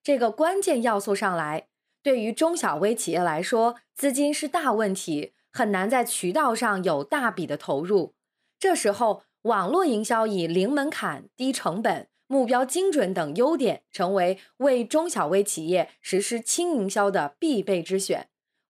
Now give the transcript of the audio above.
这个关键要素上来。对于中小微企业来说，资金是大问题，很难在渠道上有大笔的投入。这时候，网络营销以零门槛、低成本、目标精准等优点，成为为中小微企业实施轻营销的必备之选